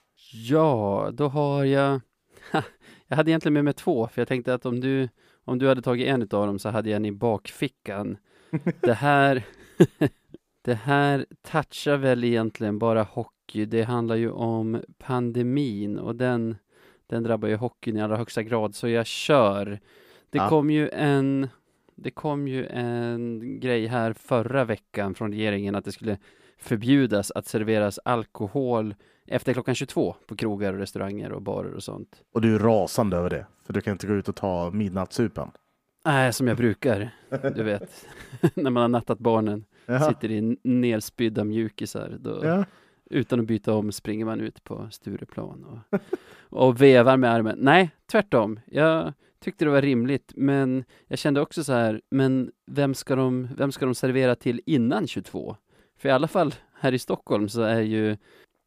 Ja, då har jag. Ha, jag hade egentligen med mig två, för jag tänkte att om du om du hade tagit en av dem så hade jag en i bakfickan. det här, det här touchar väl egentligen bara hockey. Det handlar ju om pandemin och den den drabbar ju hockeyn i allra högsta grad. Så jag kör. Det ja. kom ju en. Det kom ju en grej här förra veckan från regeringen att det skulle förbjudas att serveras alkohol efter klockan 22 på krogar och restauranger och barer och sånt. Och du är rasande över det, för du kan inte gå ut och ta midnattsupen. Nej, äh, som jag brukar. Du vet, när man har nattat barnen, Aha. sitter i n- nerspydda mjukisar, ja. utan att byta om springer man ut på Stureplan och, och vevar med armen. Nej, tvärtom. Jag, tyckte det var rimligt, men jag kände också så här, men vem ska, de, vem ska de servera till innan 22? För i alla fall här i Stockholm så är ju,